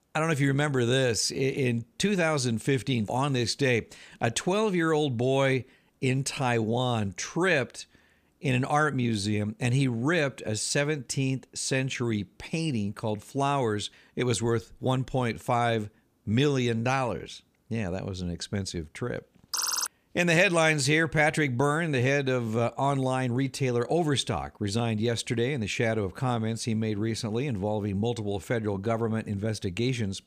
I don't know if you remember this, in 2015, on this day, a 12 year old boy in Taiwan tripped. In an art museum, and he ripped a 17th century painting called Flowers. It was worth $1.5 million. Yeah, that was an expensive trip. In the headlines here, Patrick Byrne, the head of uh, online retailer Overstock, resigned yesterday in the shadow of comments he made recently involving multiple federal government investigations.